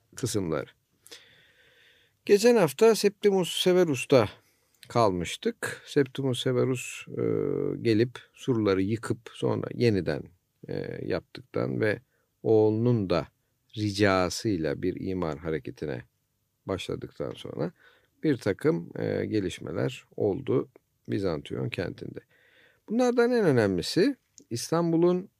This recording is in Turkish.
kısımlar. Geçen hafta Septimus Severus'ta. Kalmıştık Septimus Severus e, gelip surları yıkıp sonra yeniden e, yaptıktan ve oğlunun da ricasıyla bir imar hareketine başladıktan sonra bir takım e, gelişmeler oldu Bizantion kentinde. Bunlardan en önemlisi İstanbul'un